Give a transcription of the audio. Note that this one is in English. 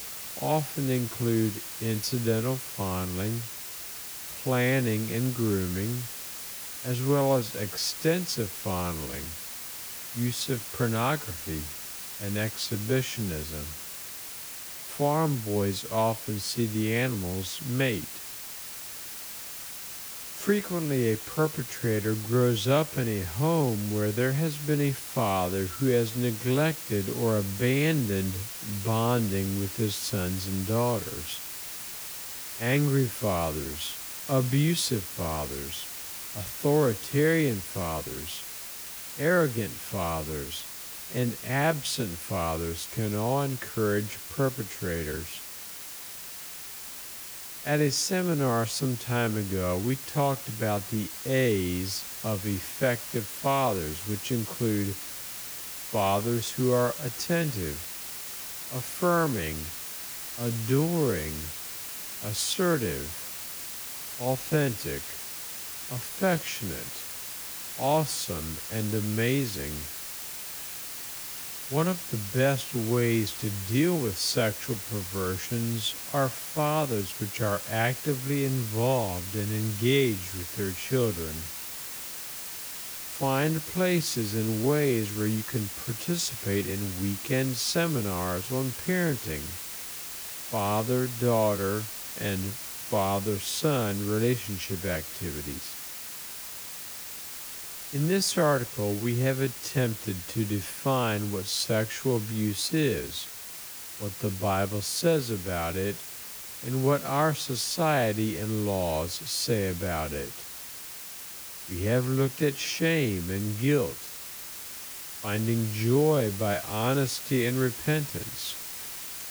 often include incidental fondling, planning, and grooming, as well as extensive fondling, use of pornography, and exhibitionism. Farm boys often see the animals mate frequently a perpetrator grows up in a home where there has been a father who has neglected or abandoned bonding with his sons and daughters. angry fathers, abusive fathers, authoritarian fathers, arrogant fathers, and absent fathers can all encourage perpetrators. at a seminar some time ago we talked about the a's of effective fathers, which include: fathers who are attentive, affirming, adoring, assertive, authentic, affectionate. Awesome and amazing. One of the best ways to deal with sexual perversions are fathers which are actively involved and engaged with their children. Find places and ways where you can participate in weekend seminars on parenting, father daughter, and father son relationship activities. In this article, we have attempted to define what sexual abuse is, what the Bible says about it, and what our society and laws say about it. We have looked at shame and guilt. Finding joy by honesty and repentance,